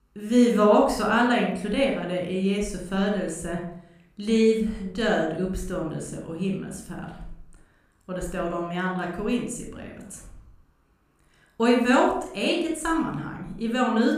vi var också alla inkluderade i Jesu födelse, liv, död, uppståndelse och himmelsfärd. Och det står det om i Andra brevet. Och i vårt eget sammanhang, i vår